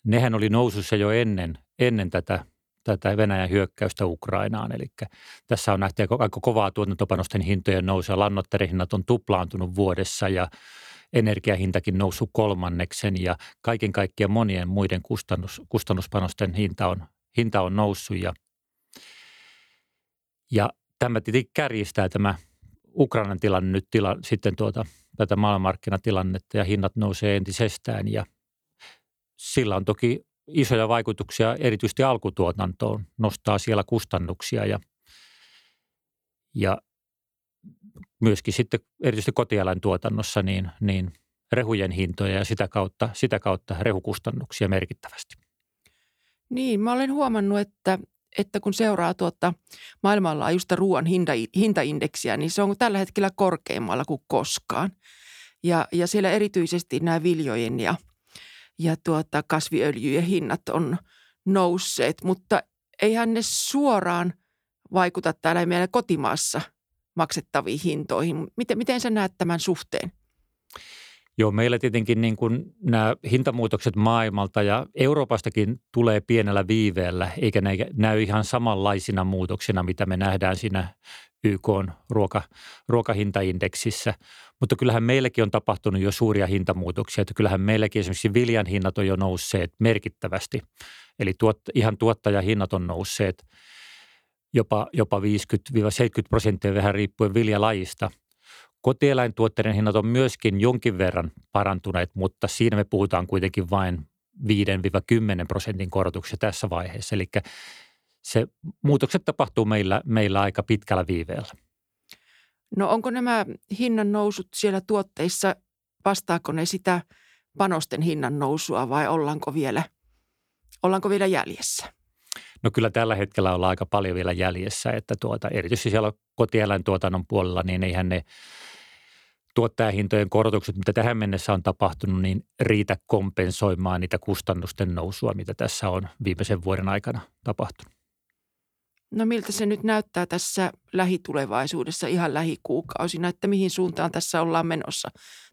nehän oli nousussa jo ennen, ennen tätä tätä Venäjän hyökkäystä Ukrainaan. Eli tässä on nähty aika kovaa tuotantopanosten hintojen nousua. lannottarihinnat on tuplaantunut vuodessa ja energiahintakin noussut kolmanneksen. Ja kaiken kaikkiaan monien muiden kustannus, kustannuspanosten hinta on, hinta on noussut. Ja, ja tämä tietenkin kärjistää tämä Ukrainan tilanne nyt tila, sitten tuota, tätä maailmanmarkkinatilannetta ja hinnat nousee entisestään. Ja sillä on toki isoja vaikutuksia erityisesti alkutuotantoon, nostaa siellä kustannuksia ja, ja myöskin sitten erityisesti kotieläintuotannossa niin, niin rehujen hintoja ja sitä kautta, sitä kautta rehukustannuksia merkittävästi. Niin, mä olen huomannut, että, että, kun seuraa tuota maailmanlaajuista ruoan hinta, hintaindeksiä, niin se on tällä hetkellä korkeimmalla kuin koskaan. Ja, ja siellä erityisesti nämä viljojen ja ja tuota, kasviöljyjen hinnat on nousseet, mutta eihän ne suoraan vaikuta täällä meillä kotimaassa maksettaviin hintoihin. Miten, miten sä näet tämän suhteen? Joo, meillä tietenkin niin kuin nämä hintamuutokset maailmalta ja Euroopastakin tulee pienellä viiveellä, eikä näy ihan samanlaisina muutoksina, mitä me nähdään siinä. YK on ruoka, ruokahintaindeksissä, mutta kyllähän meilläkin on tapahtunut jo suuria hintamuutoksia, että kyllähän meilläkin esimerkiksi viljan hinnat on jo nousseet merkittävästi, eli tuot, ihan tuottajahinnat on nousseet jopa, jopa 50-70 prosenttia vähän riippuen viljalaista. Kotieläintuotteiden hinnat on myöskin jonkin verran parantuneet, mutta siinä me puhutaan kuitenkin vain 5-10 prosentin korotuksia tässä vaiheessa, eli se muutokset tapahtuu meillä, meillä aika pitkällä viiveellä. No onko nämä hinnan nousut siellä tuotteissa, vastaako ne sitä panosten hinnan nousua vai ollaanko vielä, ollaanko vielä jäljessä? No kyllä tällä hetkellä ollaan aika paljon vielä jäljessä, että tuota, erityisesti siellä kotieläintuotannon puolella, niin eihän ne tuottajahintojen korotukset, mitä tähän mennessä on tapahtunut, niin riitä kompensoimaan niitä kustannusten nousua, mitä tässä on viimeisen vuoden aikana tapahtunut. No miltä se nyt näyttää tässä lähitulevaisuudessa, ihan lähikuukausina, että mihin suuntaan tässä ollaan menossa